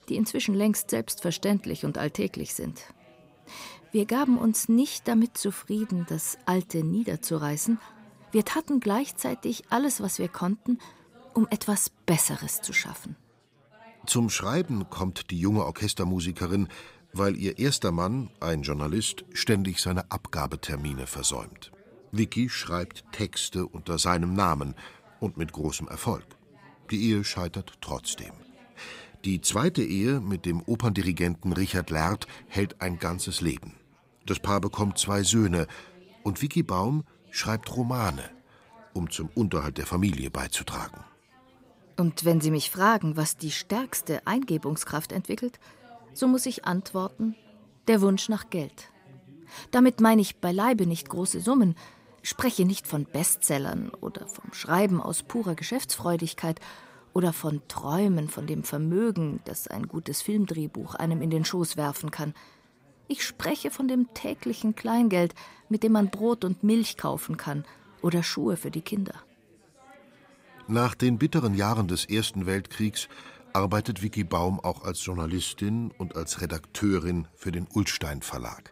die inzwischen längst selbstverständlich und alltäglich sind. Wir gaben uns nicht damit zufrieden, das Alte niederzureißen. Wir taten gleichzeitig alles, was wir konnten, um etwas Besseres zu schaffen. Zum Schreiben kommt die junge Orchestermusikerin, weil ihr erster Mann, ein Journalist, ständig seine Abgabetermine versäumt. Vicky schreibt Texte unter seinem Namen und mit großem Erfolg. Die Ehe scheitert trotzdem. Die zweite Ehe mit dem Operndirigenten Richard Lert hält ein ganzes Leben. Das Paar bekommt zwei Söhne und Vicky Baum schreibt Romane, um zum Unterhalt der Familie beizutragen. Und wenn Sie mich fragen, was die stärkste Eingebungskraft entwickelt, so muss ich antworten: Der Wunsch nach Geld. Damit meine ich beileibe nicht große Summen, spreche nicht von Bestsellern oder vom Schreiben aus purer Geschäftsfreudigkeit. Oder von Träumen, von dem Vermögen, das ein gutes Filmdrehbuch einem in den Schoß werfen kann. Ich spreche von dem täglichen Kleingeld, mit dem man Brot und Milch kaufen kann. Oder Schuhe für die Kinder. Nach den bitteren Jahren des Ersten Weltkriegs arbeitet Vicky Baum auch als Journalistin und als Redakteurin für den Ulstein Verlag.